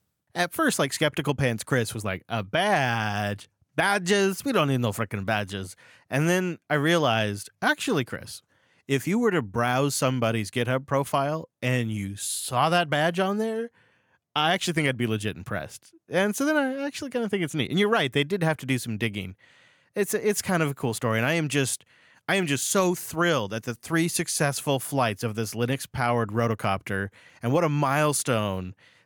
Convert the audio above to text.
At first, like skeptical pants Chris was like, a badge, badges. We don't need no freaking badges. And then I realized, actually, Chris, if you were to browse somebody's GitHub profile and you saw that badge on there, I actually think I'd be legit impressed, and so then I actually kind of think it's neat. And you're right; they did have to do some digging. It's it's kind of a cool story, and I am just I am just so thrilled at the three successful flights of this Linux powered rotocopter, and what a milestone